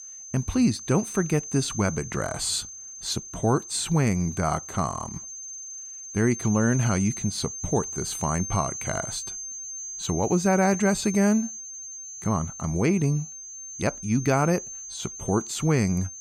And please don't forget this web address, supportswing.com. There you can learn how you can support this fine podcast. So, what was that address again? Come on, I'm waiting. Yep, you got it,